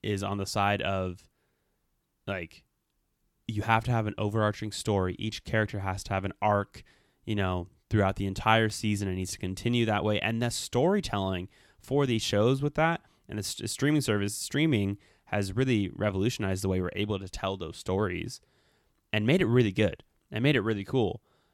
is on the side of like, you have to have an overarching story. Each character has to have an arc, you know, throughout the entire season. And it needs to continue that way. And the storytelling for these shows with that and it's a streaming service, streaming has really revolutionized the way we're able to tell those stories and made it really good. And made it really cool.